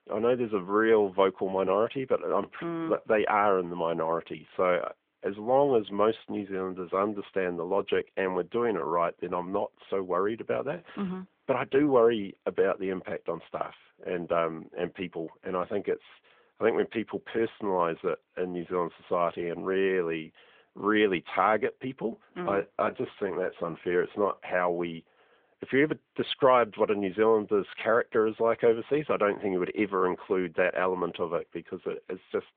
I know there's a real vocal minority, but I'm mm-hmm. pr- they are in the minority. So as long as most New Zealanders understand the logic and we're doing it right, then I'm not so worried about that. Mm-hmm. But I do worry about the impact on staff and um, and people. And I think it's I think when people personalise it in New Zealand society and really really target people, mm-hmm. I, I just think that's unfair. It's not how we if you ever described what a New Zealander's character is like overseas, I don't think you would ever include that element of it because it, it's